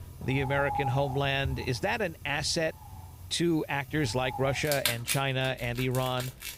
the American homeland? Is that an asset to actors like Russia and China and Iran